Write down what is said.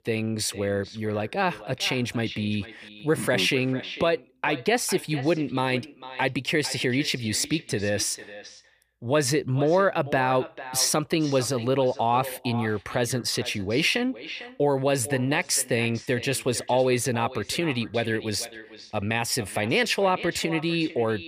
things where you're like, ah, a change might be refreshing. Mm-hmm. But I guess if you wouldn't mind. I'd be curious to hear each of you speak to this. Was it more about something was a little off in your present situation or was the next thing there just was always an opportunity whether it was a massive financial opportunity or